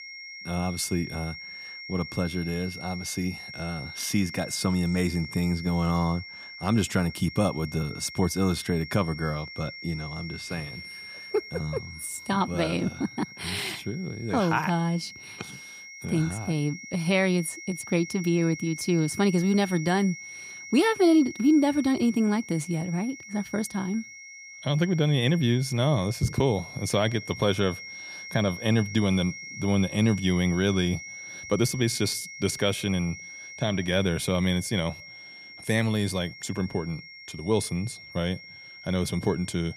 Uh, obviously, uh, what a pleasure it is. Obviously, uh, C's got so many amazing things going on. I'm just trying to keep up with the Sports Illustrated cover girl, but you know, I'm just saying. Um, Stop, but, uh, babe. Really? Oh hot. gosh! Thanks, babe. Harry, it's it's great to be here with you too. It's funny because we've never done, we haven't any, we've never done anything like this yet, right? It's our first time. I don't think we've done any interviews. No, this is cool, and so I get the pleasure of kind of inter- doing the doing the interviewing, really. But this will be just discussion and time together. So I mean, it's you know, family is, like super important to the Wilsons, right? I know it's important to